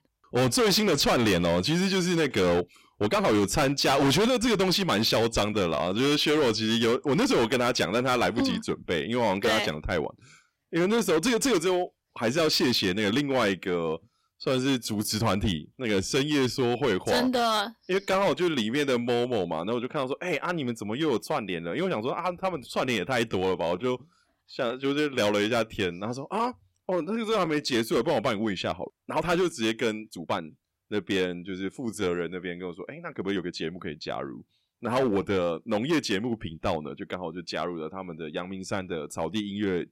、嗯哦。我最新的串联哦，其实就是那个我刚好有参加。我觉得这个东西蛮嚣张的啦，就是削弱。其实有我那时候我跟他讲，但他来不及准备，嗯、因为我跟他讲的太晚。因为那时候这个这个就还是要谢谢那个另外一个算是主持团体那个深夜说会话，真的。因为刚好就是里面的某某嘛，那我就看到说，哎、欸、啊，你们怎么又有串联了？因为我想说啊，他们串联也太多了吧？我就想就是聊了一下天，然后他说啊。哦，那个都还没结束不然我帮你问一下好了。然后他就直接跟主办那边，就是负责人那边跟我说，哎、欸，那可不可以有个节目可以加入？然后我的农业节目频道呢，就刚好就加入了他们的阳明山的草地音乐